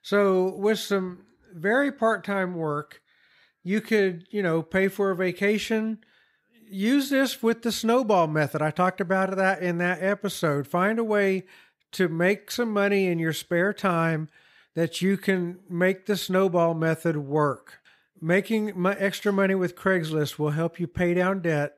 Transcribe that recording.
So with some very part-time work you could you know pay for a vacation use this with the snowball method i talked about that in that episode find a way to make some money in your spare time that you can make the snowball method work making my extra money with craigslist will help you pay down debt